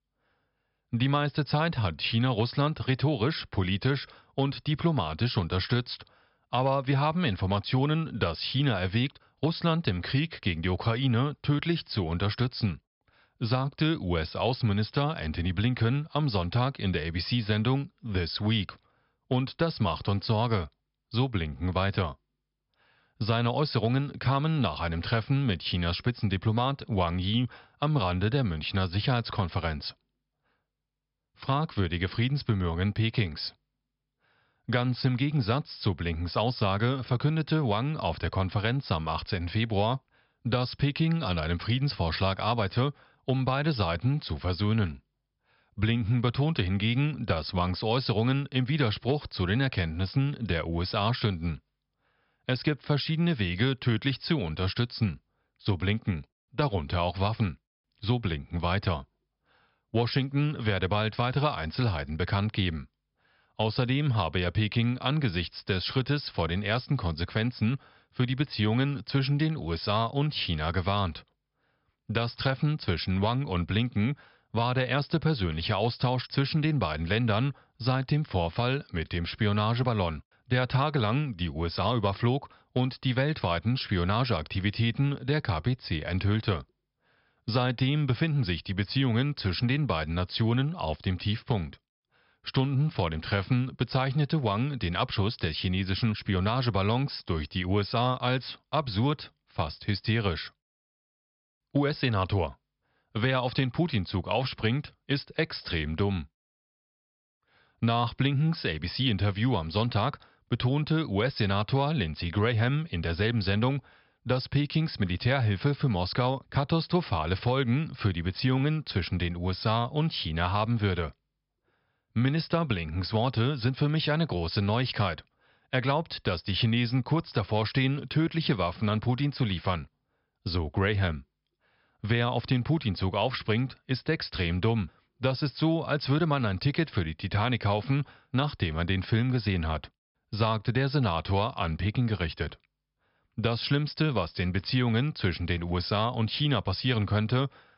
Die meiste Zeit hat China Russland rhetorisch, politisch und diplomatisch unterstützt. Aber wir haben Informationen, dass China erwägt, Russland im Krieg gegen die Ukraine tödlich zu unterstützen sagte US-Außenminister Anthony Blinken am Sonntag in der ABC-Sendung This Week. Und das macht uns Sorge. So blinken weiter. Seine Äußerungen kamen nach einem Treffen mit Chinas Spitzendiplomat Wang Yi am Rande der Münchner Sicherheitskonferenz. Fragwürdige Friedensbemühungen Pekings Ganz im Gegensatz zu Blinkens Aussage verkündete Wang auf der Konferenz am 18. Februar, dass Peking an einem Friedensvorschlag arbeite, um beide Seiten zu versöhnen. Blinken betonte hingegen, dass Wangs Äußerungen im Widerspruch zu den Erkenntnissen der USA stünden. Es gibt verschiedene Wege, tödlich zu unterstützen. So blinken, darunter auch Waffen. So blinken weiter. Washington werde bald weitere Einzelheiten bekannt geben. Außerdem habe er Peking angesichts des Schrittes vor den ersten Konsequenzen für die Beziehungen zwischen den USA und China gewarnt. Das Treffen zwischen Wang und Blinken war der erste persönliche Austausch zwischen den beiden Ländern seit dem Vorfall mit dem Spionageballon, der tagelang die USA überflog und die weltweiten Spionageaktivitäten der KPC enthüllte. Seitdem befinden sich die Beziehungen zwischen den beiden Nationen auf dem Tiefpunkt. Stunden vor dem Treffen bezeichnete Wang den Abschuss des chinesischen Spionageballons durch die USA als absurd, fast hysterisch. US-Senator. Wer auf den Putin-Zug aufspringt, ist extrem dumm. Nach Blinkens ABC-Interview am Sonntag betonte US-Senator Lindsey Graham in derselben Sendung, dass Pekings Militärhilfe für Moskau katastrophale Folgen für die Beziehungen zwischen den USA und China haben würde. Minister Blinkens Worte sind für mich eine große Neuigkeit. Er glaubt, dass die Chinesen kurz davor stehen, tödliche Waffen an Putin zu liefern. So Graham. Wer auf den Putin-Zug aufspringt, ist extrem dumm. Das ist so, als würde man ein Ticket für die Titanic kaufen, nachdem man den Film gesehen hat, sagte der Senator an Peking gerichtet. Das schlimmste, was den Beziehungen zwischen den USA und China passieren könnte,